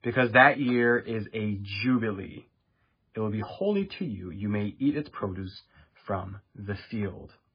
because that year is a jubilee. It will be holy to you. You may eat its produce from the field.